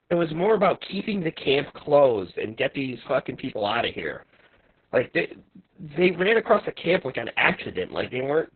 It was more about keeping the camp closed and get these fucking people out of here. Like they they ran across the camp like an accident. Like they weren't